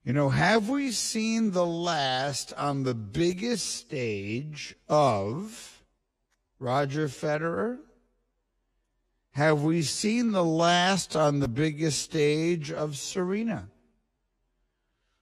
You know, have we seen the last on the biggest stage of Roger Federer? Have we seen the last on the biggest stage of Serena,